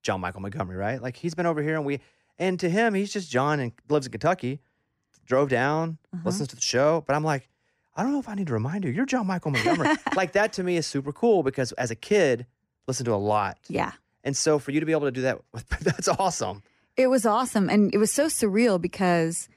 John Michael Montgomery, right? Like he's been over here and we. And to him, he's just John and lives in Kentucky. Drove down, uh-huh. listens to the show. But I'm like, I don't know if I need to remind you, you're John Michael Montgomery. like that to me is super cool because as a kid, listened to a lot. Yeah, and so for you to be able to do that, that's awesome. It was awesome, and it was so surreal because